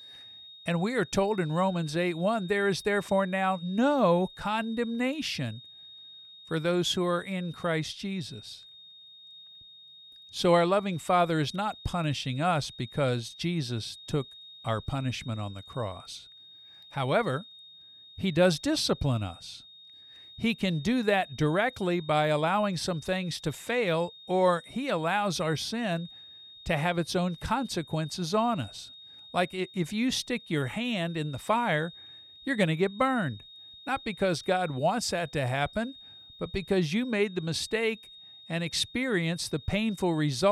And we are told in Romans 8:1, there is therefore now no condemnation for those who are in Christ Jesus. So, our loving Father is not punishing us because Jesus took our punishment on the cross. However, He does discipline us. He can do that directly by allowing some things to fail, or He allows our sin to have its own consequences on us. Like if you stick your hand in the fire, you're going to get burned. Not because God wants that to happen, but because you made the mistake and experience the painful